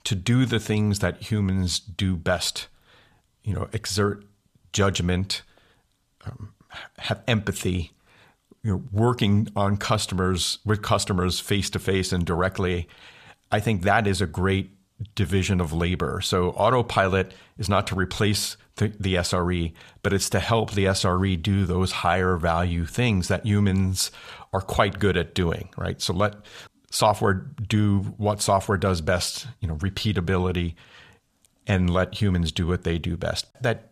to do the things that humans do best, you know, exert judgment um, have empathy you know working on customers with customers face to face and directly i think that is a great division of labor so autopilot is not to replace the, the sre but it's to help the sre do those higher value things that humans are quite good at doing right so let software do what software does best you know repeatability and let humans do what they do best that